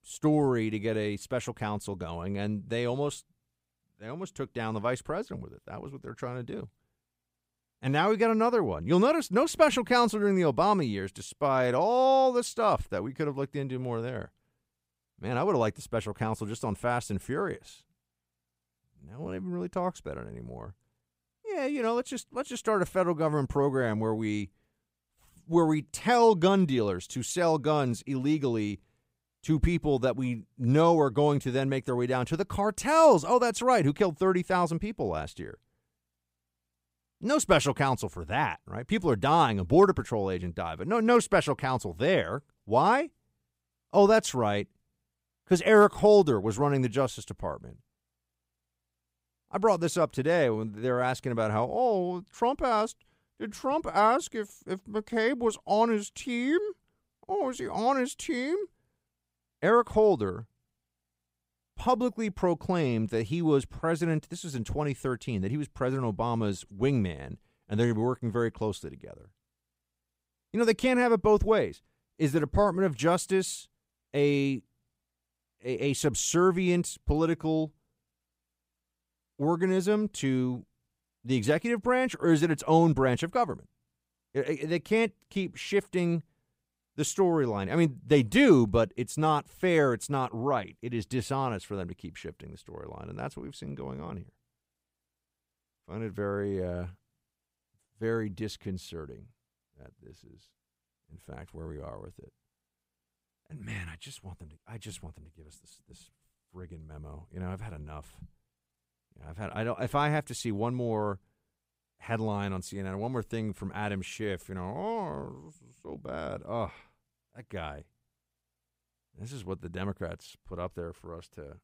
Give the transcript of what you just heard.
story to get a special counsel going, and they almost they almost took down the vice president with it. That was what they're trying to do. And now we have got another one. You'll notice no special counsel during the Obama years, despite all the stuff that we could have looked into more there. Man, I would have liked the special counsel just on Fast and Furious. No one even really talks about it anymore. Yeah, you know, let's just let's just start a federal government program where we, where we tell gun dealers to sell guns illegally to people that we know are going to then make their way down to the cartels. Oh, that's right, who killed thirty thousand people last year? No special counsel for that, right? People are dying. A border patrol agent died, but no, no special counsel there. Why? Oh, that's right. 'Cause Eric Holder was running the Justice Department. I brought this up today when they were asking about how, oh, Trump asked did Trump ask if if McCabe was on his team? Oh, is he on his team? Eric Holder publicly proclaimed that he was president this was in twenty thirteen, that he was President Obama's wingman, and they're be working very closely together. You know, they can't have it both ways. Is the Department of Justice a a subservient political organism to the executive branch or is it its own branch of government they can't keep shifting the storyline I mean they do but it's not fair it's not right it is dishonest for them to keep shifting the storyline and that's what we've seen going on here I find it very uh, very disconcerting that this is in fact where we are with it and man, I just want them to. I just want them to give us this this friggin' memo. You know, I've had enough. You know, I've had. I don't. If I have to see one more headline on CNN, one more thing from Adam Schiff. You know, oh, this is so bad. Oh, that guy. This is what the Democrats put up there for us to